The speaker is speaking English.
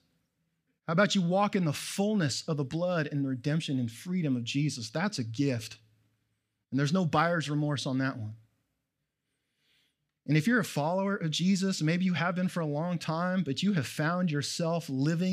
How about you walk in the fullness of the blood and the redemption and freedom of Jesus? That's a gift. And there's no buyer's remorse on that one. And if you're a follower of Jesus, maybe you have been for a long time, but you have found yourself